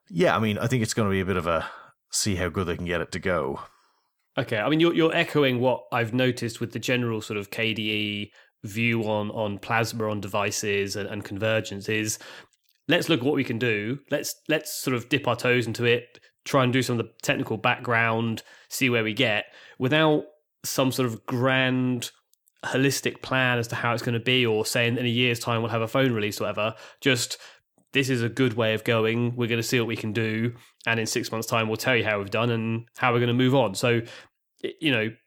yeah, I mean, I think it's going to be a bit of a see how good they can get it to go. Okay. I mean you're you're echoing what I've noticed with the general sort of KDE view on on plasma on devices and, and convergence is let's look at what we can do. Let's let's sort of dip our toes into it. Try and do some of the technical background, see where we get without some sort of grand holistic plan as to how it's going to be or saying in a year's time we'll have a phone release or whatever. Just this is a good way of going. We're going to see what we can do. And in six months' time, we'll tell you how we've done and how we're going to move on. So, you know,